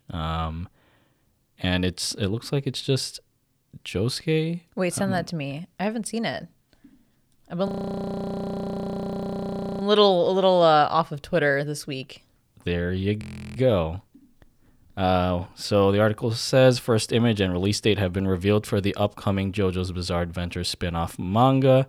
um, and it's—it looks like it's just Joske. Wait, send um, that to me. I haven't seen it i've been a little, a little uh, off of twitter this week there you go uh, so the article says first image and release date have been revealed for the upcoming jojo's bizarre adventure spin-off manga uh,